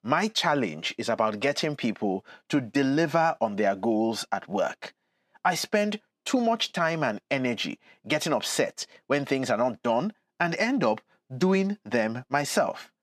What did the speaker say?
My challenge is about getting people to deliver on their goals at work. I spend too much time and energy getting upset when things are not done and end up doing them myself.